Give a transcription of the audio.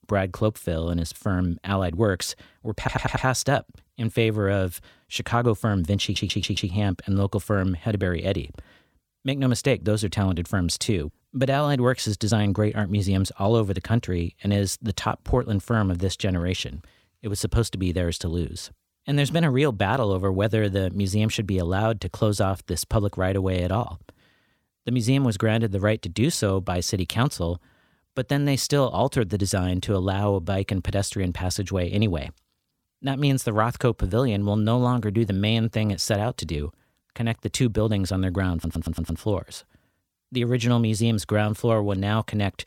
Brad Cloakville, and his firm Allied Works, were passed up in favor of Chicago firm Vinci Hamp and local firm Heddeberry Eddy. Make no mistake, those are talented firms too. But Allied Works has designed great art museums all over the country and is the top Portland firm of this generation. It was supposed to be theirs to lose. And there's been a real battle over whether the museum should be allowed to close off this public right of way at all. The museum was granted the right to do so by city council, but then they still altered the design to allow a bike and pedestrian passageway anyway. That means the Rothko Pavilion will no longer do the main thing it set out to do connect the two buildings on their ground floors. The original museum's ground floor will now connect